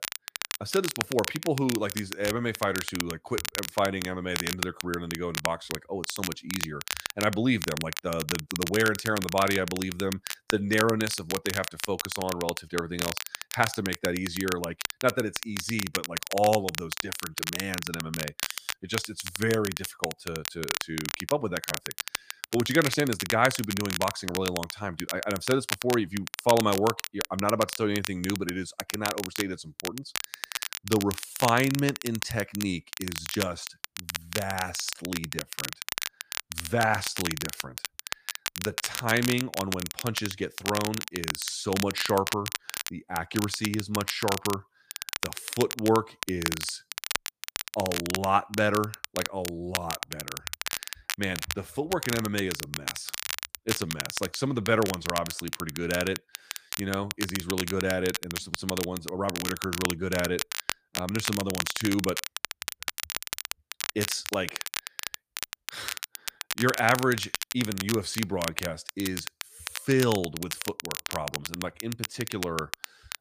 i said this before people who like these mma fighters who like quit fighting mma at the end of their career and then they go into boxing are like oh it's so much easier and i believe them like the, the the wear and tear on the body i believe them the narrowness of what they have to focus on relative to everything else has to make that easier like not that it's easy but like all of those different demands in mma it just it's very difficult to to, to keep up with that kind of thing but what you got to understand is the guys who've been doing boxing a really long time, dude. I, and I've said this before. If you follow my work, you're, I'm not about to tell you anything new, but it is, I cannot overstate its importance. The refinement in technique is just vastly different. Vastly different. The timing on when punches get thrown is so much sharper. The accuracy is much sharper. The footwork is a lot better, like a lot better man the footwork in mma is a mess it's a mess like some of the better ones are obviously pretty good at it you know Izzy's really good at it and there's some other ones or robert whitaker's really good at it um, there's some other ones too but it's like your average even ufc broadcast is filled with footwork problems and like in particular